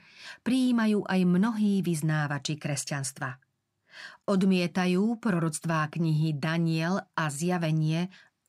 prijímajú aj mnohí vyznávači kresťanstva. Odmietajú proroctvá knihy Daniel a Zjavenie